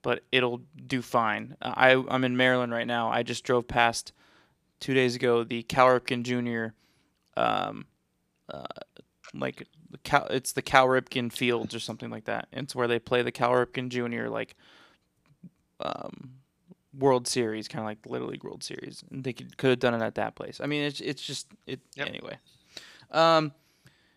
but it'll do fine. Uh, I, I'm in Maryland right now. I just drove past two days ago the Cal Ripken Jr. Um, uh, like the Cal, it's the Cal Ripken Fields or something like that. It's where they play the Cal Ripken Jr. Like, um world series kind of like the Little League world series and they could, could have done it at that place i mean it's, it's just it yep. anyway um,